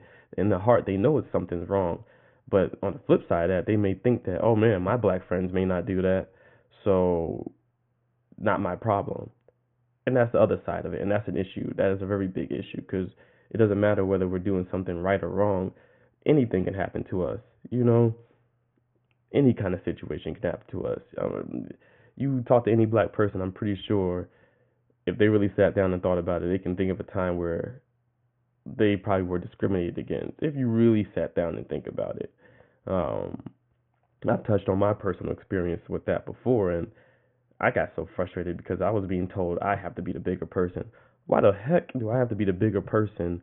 In the heart, they know it's something's wrong. But on the flip side of that, they may think that, oh man, my black friends may not do that. So not my problem. And that's the other side of it and that's an issue. That is a very big issue cuz it doesn't matter whether we're doing something right or wrong, anything can happen to us, you know? Any kind of situation can happen to us. Um, you talk to any black person, I'm pretty sure if they really sat down and thought about it, they can think of a time where they probably were discriminated against if you really sat down and think about it. Um I've touched on my personal experience with that before and i got so frustrated because i was being told i have to be the bigger person why the heck do i have to be the bigger person